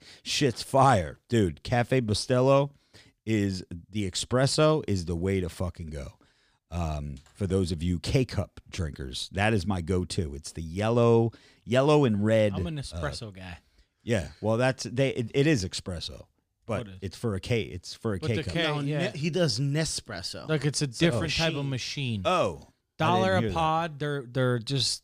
Shit's fire, dude. Cafe Bustelo is the espresso is the way to fucking go. Um, for those of you K-cup drinkers, that is my go to. It's the yellow, yellow and red I'm an espresso uh, guy. Yeah. Well, that's they it, it is espresso, but is, it's for a K, it's for a K-cup. The K, no, yeah. he, he does Nespresso. Like it's a different so, type oh, she, of machine. Oh. Dollar a that. pod. They they're just